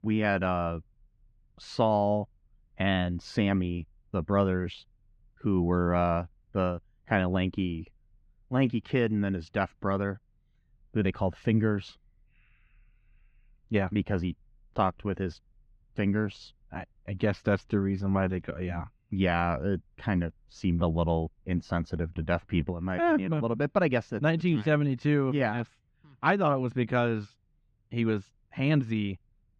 we had uh Saul and Sammy, the brothers, who were uh the kind of lanky lanky kid and then his deaf brother, who they called fingers. Yeah, because he talked with his fingers. I, I guess that's the reason why they go. Yeah, yeah, it kind of seemed a little insensitive to deaf people, in my opinion, a little bit. But I guess nineteen seventy-two. Yeah, I thought it was because he was handsy.